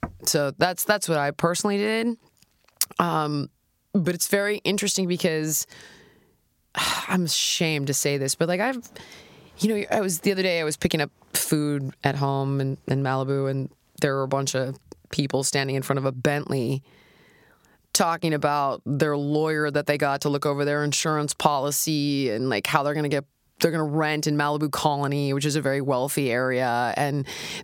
so that's that's what I personally did um but it's very interesting because I'm ashamed to say this but like I've you know I was the other day i was picking up food at home in, in malibu and there were a bunch of people standing in front of a bentley talking about their lawyer that they got to look over their insurance policy and like how they're going to get they're going to rent in malibu colony which is a very wealthy area and